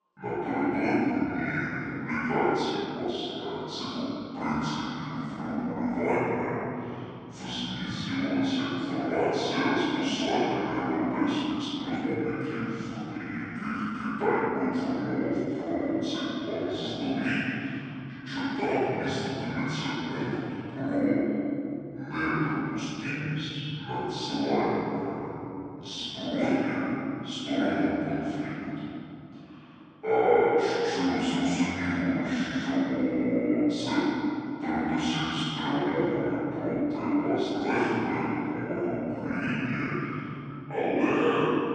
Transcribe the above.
Напередодні публікації, власне, цих от принципів врегулювання в ЗМІ з'явилася інформація з посиланням на європейських співрозмовників, яких Китай поінформував про цей план заздалегідь, що там міститиметься пункт про неприпустимість надсилання зброї сторонам конфлікту. А що зрозуміло, що це. Передусім спрямовані проти власне західної допомоги Україні, але